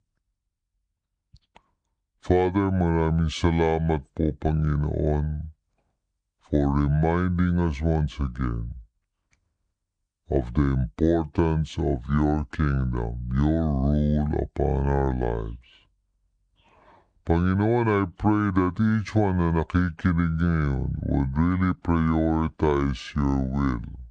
Father, maraming salamat po, Panginoon, for reminding us once again of the importance of your kingdom, your rule upon our lives. Panginoon, I pray that each one na nakikinig ngayon would really prioritize your will.